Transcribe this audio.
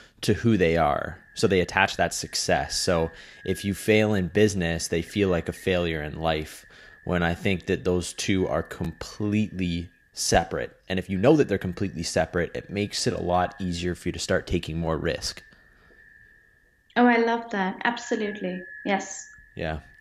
to who they are. So they attach that success. So if you fail in business, they feel like a failure in life. When I think that those two are completely separate, and if you know that they're completely separate, it makes it a lot easier for you to start taking more risk. Oh, I love that. Absolutely. Yes. Yeah.